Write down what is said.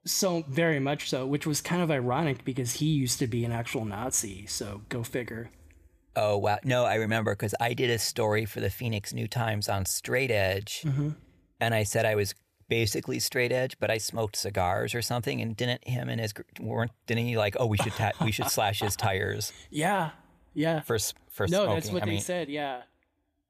so very much so, which was kind of ironic because he used to be an actual Nazi. So go figure. Oh wow! No, I remember because I did a story for the Phoenix New Times on straight edge, Mm -hmm. and I said I was basically straight edge, but I smoked cigars or something, and didn't him and his weren't didn't he like oh we should we should slash his tires yeah yeah first first no that's what they said yeah.